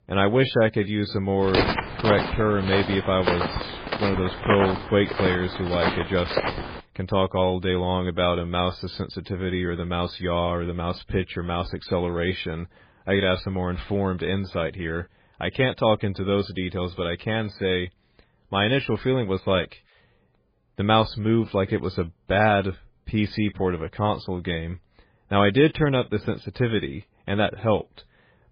And I wish I could use a more correct term, maybe if I was one of those pro quake players who like adjust can talk all day long about a mouse's sensitivity or the mouse yaw or the mouse pitch or mouse acceleration. I could have some more informed insight here. I can't talk into those details, but I can say my initial feeling was like the mouse moved like it was a bad PC port of a console game. Now I did turn up the sensitivity, and that helped,